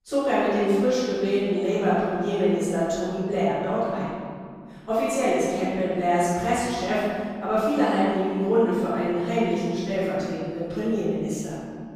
zog er mit dem frisch gewählten Labour-Premierminister Tony Blair dort ein. Offiziell ist Campbell Blairs Pressechef, aber viele halten ihn im Grunde für einen heimlichen stellvertretenden Premierminister.